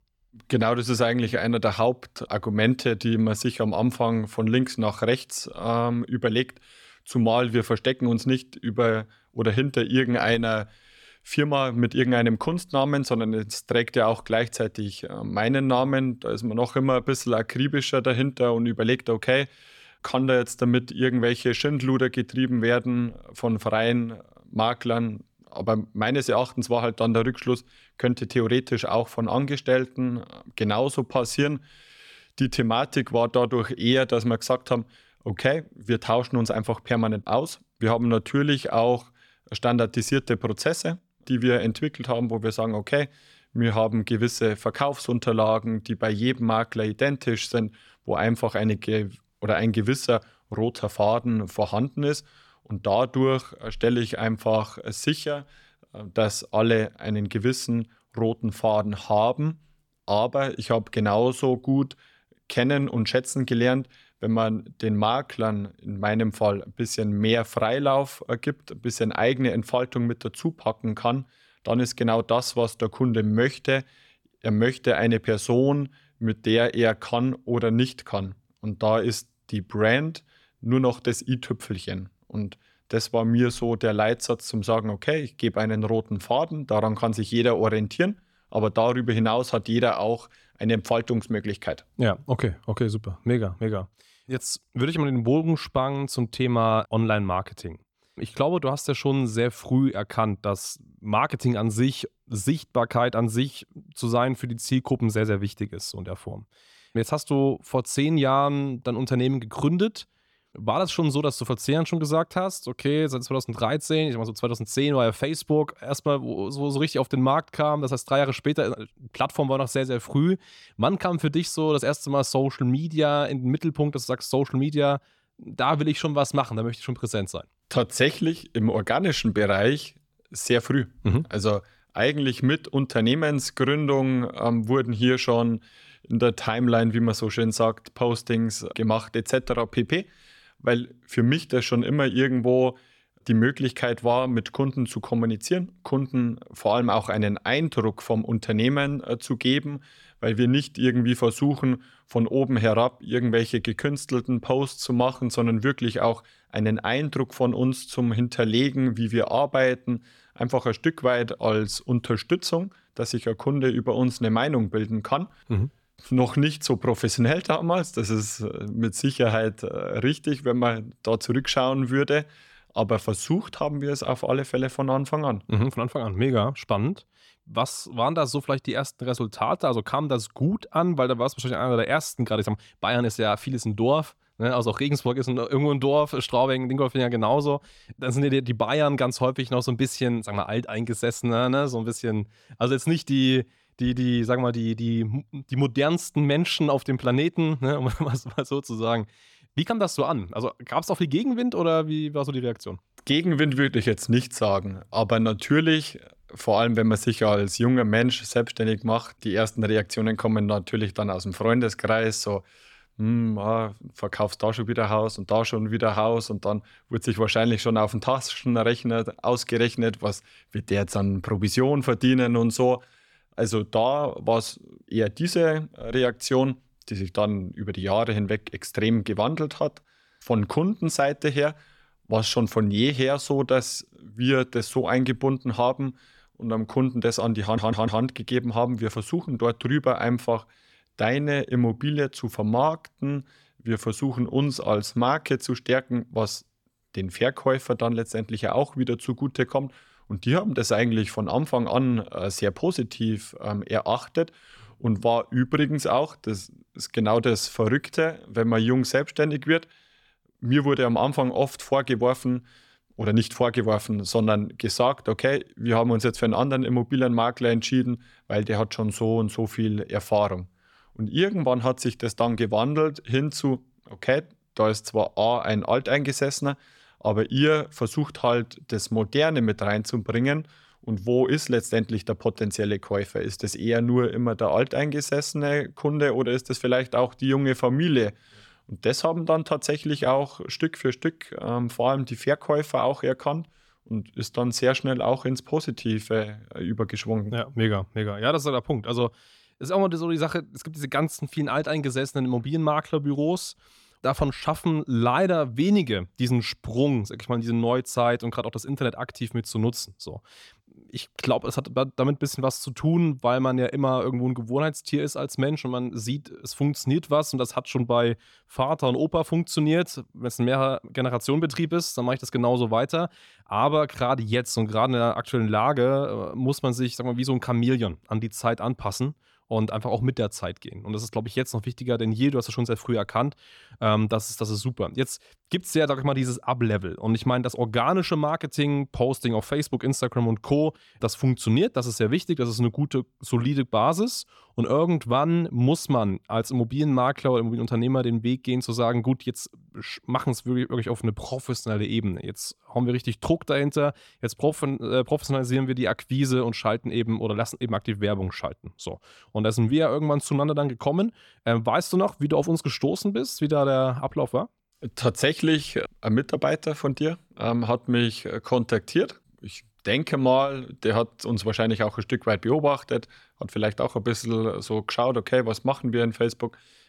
Genau, das ist eigentlich einer der Hauptargumente, die man sich am Anfang von links nach rechts ähm, überlegt, zumal wir verstecken uns nicht über oder hinter irgendeiner. Firma mit irgendeinem Kunstnamen, sondern es trägt ja auch gleichzeitig meinen Namen. Da ist man noch immer ein bisschen akribischer dahinter und überlegt, okay, kann da jetzt damit irgendwelche Schindluder getrieben werden von freien Maklern. Aber meines Erachtens war halt dann der Rückschluss, könnte theoretisch auch von Angestellten genauso passieren. Die Thematik war dadurch eher, dass wir gesagt haben, okay, wir tauschen uns einfach permanent aus. Wir haben natürlich auch standardisierte Prozesse die wir entwickelt haben, wo wir sagen, okay, wir haben gewisse Verkaufsunterlagen, die bei jedem Makler identisch sind, wo einfach eine gew- oder ein gewisser roter Faden vorhanden ist. Und dadurch stelle ich einfach sicher, dass alle einen gewissen roten Faden haben. Aber ich habe genauso gut kennen und schätzen gelernt, wenn man den Maklern in meinem Fall ein bisschen mehr Freilauf gibt, ein bisschen eigene Entfaltung mit dazu packen kann, dann ist genau das, was der Kunde möchte. Er möchte eine Person, mit der er kann oder nicht kann. Und da ist die Brand nur noch das i-Tüpfelchen und das war mir so der Leitsatz zum sagen, okay, ich gebe einen roten Faden, daran kann sich jeder orientieren, aber darüber hinaus hat jeder auch eine Entfaltungsmöglichkeit. Ja, okay, okay, super, mega, mega. Jetzt würde ich mal den Bogen spannen zum Thema Online-Marketing. Ich glaube, du hast ja schon sehr früh erkannt, dass Marketing an sich, Sichtbarkeit an sich zu sein für die Zielgruppen sehr, sehr wichtig ist so in der Form. Jetzt hast du vor zehn Jahren dein Unternehmen gegründet. War das schon so, dass du vor zehn Jahren schon gesagt hast, okay, seit 2013, ich sag mal so, 2010 war ja Facebook erstmal so, so richtig auf den Markt kam, das heißt, drei Jahre später, Plattform war noch sehr, sehr früh. Man kam für dich so das erste Mal Social Media in den Mittelpunkt, dass du sagst, Social Media, da will ich schon was machen, da möchte ich schon präsent sein? Tatsächlich im organischen Bereich sehr früh. Mhm. Also eigentlich mit Unternehmensgründung ähm, wurden hier schon in der Timeline, wie man so schön sagt, Postings gemacht, etc., pp. Weil für mich das schon immer irgendwo die Möglichkeit war, mit Kunden zu kommunizieren, Kunden vor allem auch einen Eindruck vom Unternehmen zu geben, weil wir nicht irgendwie versuchen, von oben herab irgendwelche gekünstelten Posts zu machen, sondern wirklich auch einen Eindruck von uns zum Hinterlegen, wie wir arbeiten, einfach ein Stück weit als Unterstützung, dass sich ein Kunde über uns eine Meinung bilden kann. Mhm noch nicht so professionell damals. Das ist mit Sicherheit richtig, wenn man da zurückschauen würde. Aber versucht haben wir es auf alle Fälle von Anfang an. Mhm, von Anfang an, mega spannend. Was waren da so vielleicht die ersten Resultate? Also kam das gut an, weil da war es wahrscheinlich einer der Ersten. Gerade ich sage, Bayern ist ja vieles ein Dorf. Ne? Also auch Regensburg ist irgendwo ein Dorf. Straubing, Dingolfing ja genauso. Dann sind ja die, die Bayern ganz häufig noch so ein bisschen, sagen wir alt ne? so ein bisschen. Also jetzt nicht die die, die, sagen wir mal, die, die, die modernsten Menschen auf dem Planeten, ne, um mal so zu sagen. Wie kam das so an? Also gab es auch viel Gegenwind oder wie war so die Reaktion? Gegenwind würde ich jetzt nicht sagen, aber natürlich, vor allem wenn man sich als junger Mensch selbstständig macht, die ersten Reaktionen kommen natürlich dann aus dem Freundeskreis: so, hm, ja, verkaufst da schon wieder Haus und da schon wieder Haus und dann wird sich wahrscheinlich schon auf den Taschenrechner ausgerechnet, was wird der jetzt an Provision verdienen und so. Also da war es eher diese Reaktion, die sich dann über die Jahre hinweg extrem gewandelt hat von Kundenseite her, war es schon von jeher so, dass wir das so eingebunden haben und am Kunden das an die Hand gegeben haben, wir versuchen dort drüber einfach deine Immobilie zu vermarkten, wir versuchen uns als Marke zu stärken, was den Verkäufer dann letztendlich ja auch wieder zugute kommt. Und die haben das eigentlich von Anfang an sehr positiv ähm, erachtet und war übrigens auch das ist genau das Verrückte, wenn man jung selbstständig wird. Mir wurde am Anfang oft vorgeworfen oder nicht vorgeworfen, sondern gesagt: Okay, wir haben uns jetzt für einen anderen Immobilienmakler entschieden, weil der hat schon so und so viel Erfahrung. Und irgendwann hat sich das dann gewandelt hin zu: Okay, da ist zwar A ein alteingesessener. Aber ihr versucht halt das Moderne mit reinzubringen. Und wo ist letztendlich der potenzielle Käufer? Ist es eher nur immer der alteingesessene Kunde oder ist es vielleicht auch die junge Familie? Und das haben dann tatsächlich auch Stück für Stück ähm, vor allem die Verkäufer auch erkannt und ist dann sehr schnell auch ins Positive übergeschwungen. Ja, mega, mega. Ja, das ist der Punkt. Also ist auch immer so die Sache. Es gibt diese ganzen vielen alteingesessenen Immobilienmaklerbüros davon schaffen leider wenige diesen Sprung, sage ich mal, in diese Neuzeit und gerade auch das Internet aktiv mit zu nutzen, so. Ich glaube, es hat damit ein bisschen was zu tun, weil man ja immer irgendwo ein Gewohnheitstier ist als Mensch und man sieht, es funktioniert was und das hat schon bei Vater und Opa funktioniert, wenn es ein Mehrgenerationenbetrieb ist, dann mache ich das genauso weiter, aber gerade jetzt und gerade in der aktuellen Lage muss man sich, sagen ich mal, wie so ein Chamäleon an die Zeit anpassen. Und einfach auch mit der Zeit gehen. Und das ist, glaube ich, jetzt noch wichtiger denn je. Du hast es schon sehr früh erkannt. Ähm, das, ist, das ist super. Jetzt gibt es ja, sag ich mal, dieses Ablevel. Und ich meine, das organische Marketing, Posting auf Facebook, Instagram und Co., das funktioniert. Das ist sehr wichtig. Das ist eine gute, solide Basis. Und irgendwann muss man als Immobilienmakler oder Immobilienunternehmer den Weg gehen, zu sagen: Gut, jetzt machen wir wirklich, es wirklich auf eine professionelle Ebene. Jetzt haben wir richtig Druck dahinter, jetzt prof- äh, professionalisieren wir die Akquise und schalten eben oder lassen eben aktiv Werbung schalten. So. Und da sind wir irgendwann zueinander dann gekommen. Ähm, weißt du noch, wie du auf uns gestoßen bist, wie da der Ablauf war? Tatsächlich ein Mitarbeiter von dir ähm, hat mich kontaktiert. Ich denke mal, der hat uns wahrscheinlich auch ein Stück weit beobachtet, hat vielleicht auch ein bisschen so geschaut, okay, was machen wir in Facebook.